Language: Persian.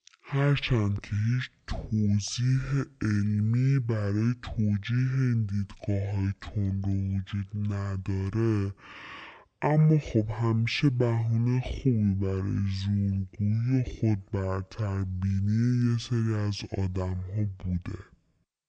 هرچند که هیچ توضیح علمی برای توجیه این دیدگاه های تون رو وجود نداره اما خب همیشه بهونه خوبی برای زورگویی و خود یه سری از آدم ها بوده.